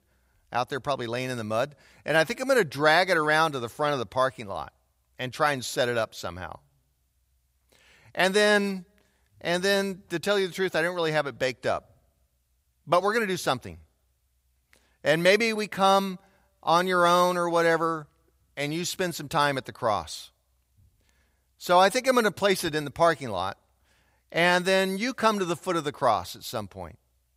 Out there probably laying in the mud. And I think I'm going to drag it around to the front of the parking lot and try and set it up somehow. And then, and then to tell you the truth, I don't really have it baked up. But we're going to do something. And maybe we come on your own or whatever and you spend some time at the cross. So I think I'm going to place it in the parking lot. And then you come to the foot of the cross at some point.